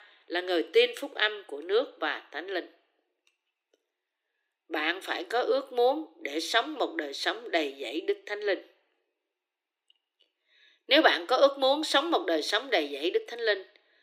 là người tin phúc âm của nước và thánh linh bạn phải có ước muốn để sống một đời sống đầy dẫy đức thánh linh. Nếu bạn có ước muốn sống một đời sống đầy dẫy đức thánh linh,